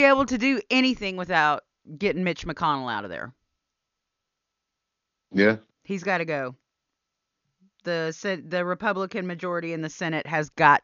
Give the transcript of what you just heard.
able to do anything without getting Mitch McConnell out of there. Yeah. He's got to go. The the Republican majority in the Senate has got